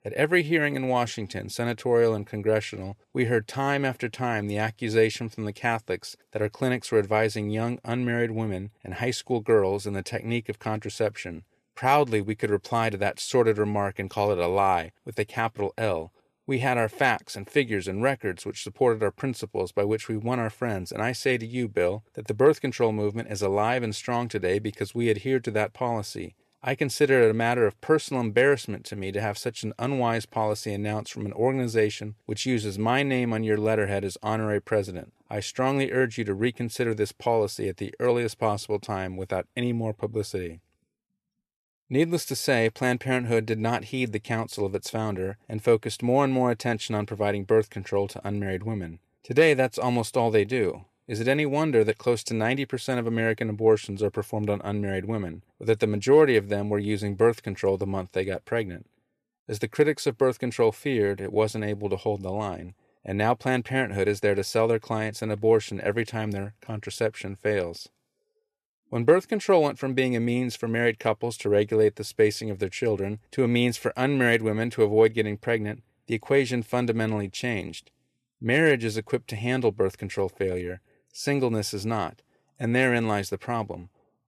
At every hearing in Washington, senatorial and congressional, we heard time after time the accusation from the Catholics that our clinics were advising young unmarried women and high school girls in the technique of contraception. Proudly we could reply to that sordid remark and call it a lie, with a capital L. We had our facts and figures and records which supported our principles by which we won our friends, and I say to you, Bill, that the birth control movement is alive and strong today because we adhered to that policy. I consider it a matter of personal embarrassment to me to have such an unwise policy announced from an organization which uses my name on your letterhead as honorary president. I strongly urge you to reconsider this policy at the earliest possible time without any more publicity. Needless to say, Planned Parenthood did not heed the counsel of its founder and focused more and more attention on providing birth control to unmarried women. Today, that's almost all they do. Is it any wonder that close to 90% of American abortions are performed on unmarried women, or that the majority of them were using birth control the month they got pregnant? As the critics of birth control feared, it wasn't able to hold the line, and now Planned Parenthood is there to sell their clients an abortion every time their contraception fails. When birth control went from being a means for married couples to regulate the spacing of their children to a means for unmarried women to avoid getting pregnant, the equation fundamentally changed. Marriage is equipped to handle birth control failure, singleness is not, and therein lies the problem.